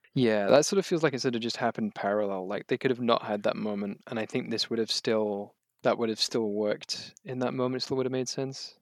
yeah that sort of feels like it sort of just happened parallel like they could have not had that moment and i think this would have still that would have still worked in that moment it still would have made sense